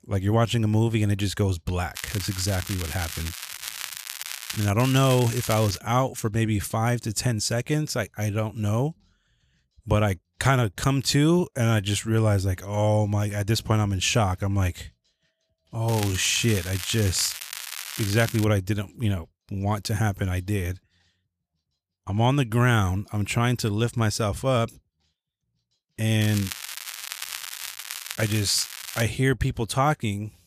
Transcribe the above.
like you're watching a movie and it just goes black. That's exactly what happened. And I don't know if I was out for maybe five to 10 seconds. I, I don't know. But I kind of come to and I just realized, like, oh my, at this point, I'm in shock. I'm like, oh shit, I just, exactly what I didn't, you know, want to happen, I did i'm on the ground i'm trying to lift myself up and i just i hear people talking